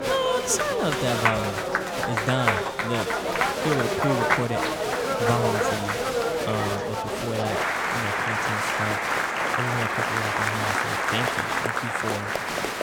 nah, turn up that volume it's done look here with a pre-recorded volume for you um but before that you know content start i just want to quickly hop on here and say thank you thank you for